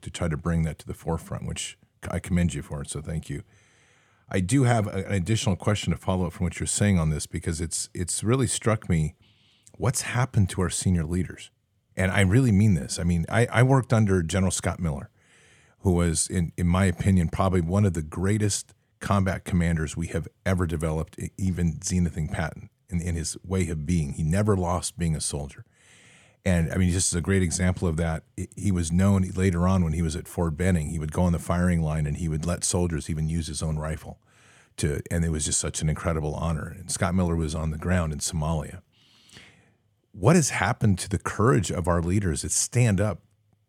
to try to bring that to the forefront which I commend you for it. So thank you. I do have an additional question to follow up from what you're saying on this because it's it's really struck me what's happened to our senior leaders. And I really mean this. I mean, I, I worked under General Scott Miller, who was, in, in my opinion, probably one of the greatest combat commanders we have ever developed, even Zenithing Patton in, in his way of being. He never lost being a soldier. And I mean, just as a great example of that, he was known later on when he was at Fort Benning, he would go on the firing line and he would let soldiers even use his own rifle to, and it was just such an incredible honor. And Scott Miller was on the ground in Somalia. What has happened to the courage of our leaders to stand up,